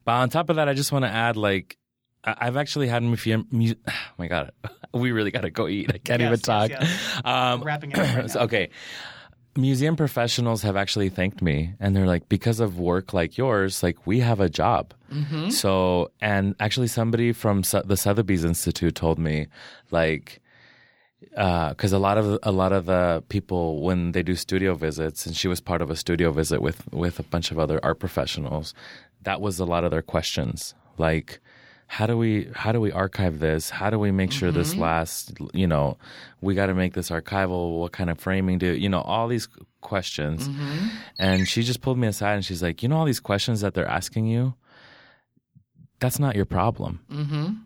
but on top of that, I just want to add like. I've actually had museum. oh, My God, we really got to go eat. I can't yes, even talk. Yes, yes. Um, Wrapping it up. Right now. So, okay, museum professionals have actually thanked me, and they're like, because of work like yours, like we have a job. Mm-hmm. So, and actually, somebody from S- the Sotheby's Institute told me, like, because uh, a lot of a lot of the people when they do studio visits, and she was part of a studio visit with with a bunch of other art professionals, that was a lot of their questions, like. How do we? How do we archive this? How do we make sure mm-hmm. this lasts? You know, we got to make this archival. What kind of framing do you know? All these questions, mm-hmm. and she just pulled me aside and she's like, "You know, all these questions that they're asking you, that's not your problem.